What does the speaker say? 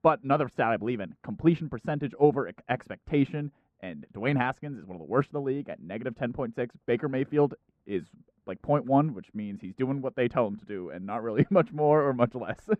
but another stat i believe in completion percentage over expectation and dwayne haskins is one of the worst in the league at negative 10.6 baker mayfield is like point one which means he's doing what they tell him to do and not really much more or much less